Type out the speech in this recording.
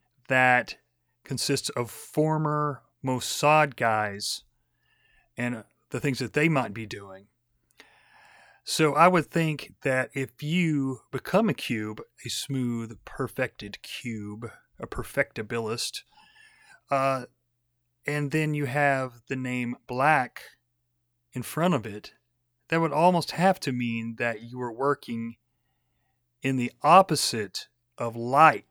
that consists of former Mossad guys and the things that they might be doing so i would think that if you become a cube a smooth perfected cube a perfectibilist uh, and then you have the name black in front of it that would almost have to mean that you were working in the opposite of